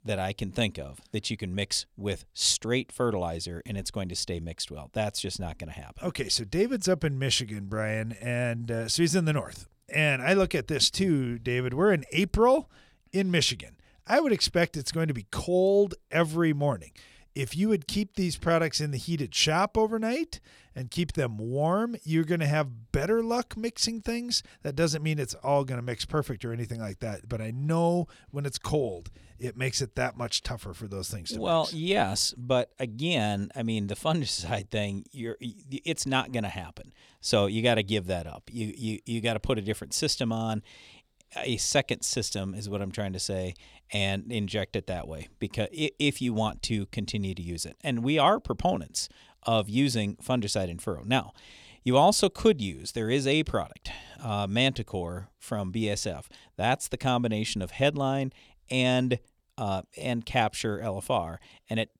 that I can think of that you can mix with straight fertilizer and it's going to stay mixed well. That's just not going to happen. Okay, so David's up in Michigan, Brian, and uh, so he's in the north. And I look at this too, David. We're in April in Michigan. I would expect it's going to be cold every morning. If you would keep these products in the heated shop overnight and keep them warm, you're going to have better luck mixing things. That doesn't mean it's all going to mix perfect or anything like that. But I know when it's cold, it makes it that much tougher for those things to well, mix. Well, yes, but again, I mean the fungicide thing. you it's not going to happen. So you got to give that up. You you you got to put a different system on a second system is what I'm trying to say and inject it that way because if you want to continue to use it and we are proponents of using fungicide and furrow now you also could use there is a product uh, Manticore from BSF that's the combination of headline and uh, and capture LFR and it